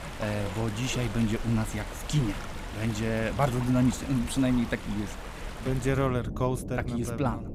bo dzisiaj będzie u nas jak w kinie, Będzie bardzo dynamicznie, no, przynajmniej taki jest. Taki będzie roller coaster, taki na jest pewno. plan.